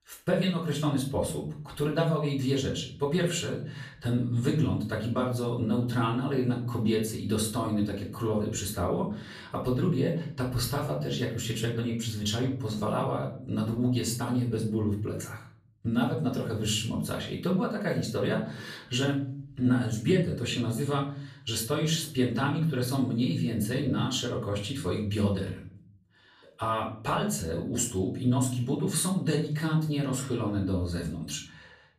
w pewien określony sposób, który dawał jej dwie rzeczy. Po pierwsze, ten wygląd taki bardzo neutralny, ale jednak kobiecy i dostojny, tak jak królowy przystało, a po drugie ta postawa też, jak już się człowiek do niej przyzwyczaił, pozwalała na długie stanie bez bólu w plecach, nawet na trochę wyższym obcasie. I to była taka historia, że na Elżbietę to się nazywa, że stoisz z piętami, które są mniej więcej na szerokości twoich bioder. A palce u stóp i noski butów są delikatnie rozchylone do zewnątrz.